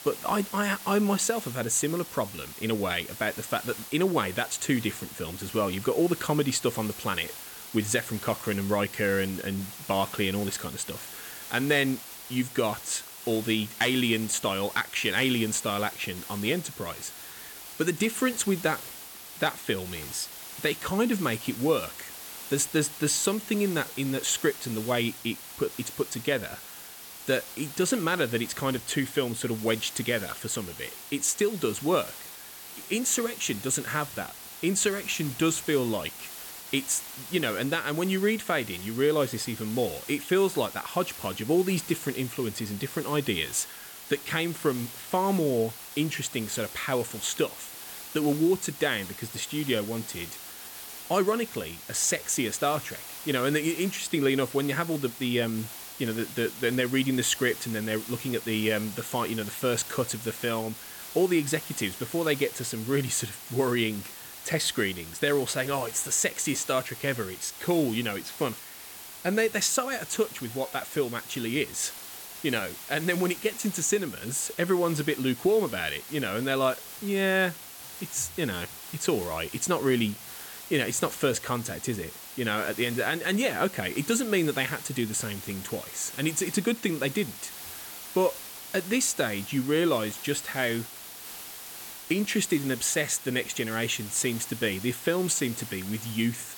But I, I I myself have had a similar problem in a way about the fact that in a way that's two different films as well. You've got all the comedy stuff on the planet, with Zephyr Cochrane and Riker and, and Barclay and all this kind of stuff. And then you've got all the alien style action, alien style action on The Enterprise. But the difference with that that film is they kind of make it work. There's there's there's something in that in that script and the way it put it's put together. That it doesn't matter that it's kind of two films sort of wedged together for some of it. It still does work. Insurrection doesn't have that. Insurrection does feel like it's, you know, and that, and when you read Fade In, you realize this even more. It feels like that hodgepodge of all these different influences and different ideas that came from far more interesting, sort of powerful stuff that were watered down because the studio wanted, ironically, a sexier Star Trek, you know, and interestingly enough, when you have all the, the, um, you know, then the, they're reading the script, and then they're looking at the um, the fight. You know, the first cut of the film. All the executives before they get to some really sort of worrying test screenings, they're all saying, "Oh, it's the sexiest Star Trek ever. It's cool. You know, it's fun." And they they're so out of touch with what that film actually is. You know, and then when it gets into cinemas, everyone's a bit lukewarm about it. You know, and they're like, "Yeah, it's you know." It's all right. It's not really, you know, it's not first contact, is it? You know, at the end of, and and yeah, okay. It doesn't mean that they had to do the same thing twice. And it's it's a good thing that they didn't. But at this stage you realize just how interested and obsessed the next generation seems to be. The films seem to be with youth